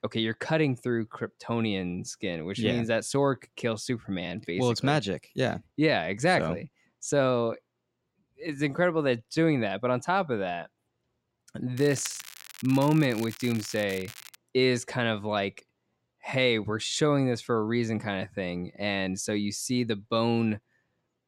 okay, you're cutting through Kryptonian skin, which yeah. means that sword could kill Superman. Basically. Well, it's magic. Yeah, yeah, exactly. So. so it's incredible that doing that, but on top of that, this moment with Doomsday is kind of like, hey, we're showing this for a reason, kind of thing. And so you see the bone